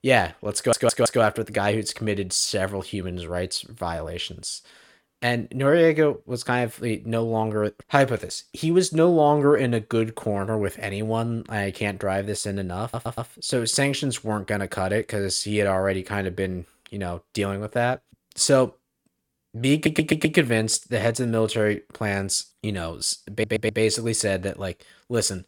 yeah let's go after the guy who's committed several human rights violations and noriega was kind of he, no longer a hypothesis he was no longer in a good corner with anyone i can't drive this in enough so sanctions weren't going to cut it because he had already kind of been you know dealing with that so being convinced the heads of the military plans you know basically said that like listen